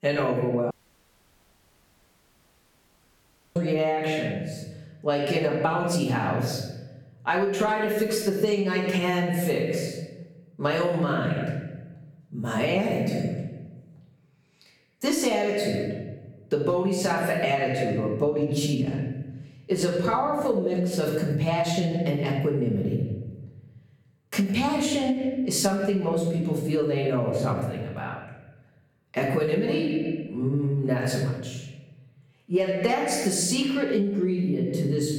and overwhelm. reactions like in a bouncy house, I would try to fix the thing I can fix my own mind, my attitude. This attitude, the bodhisattva attitude or bodhicitta, is a powerful mix of compassion and equanimity. Compassion is something most people feel they know something about. Equanimity, mm, not so much. Yet that's the secret ingredient to this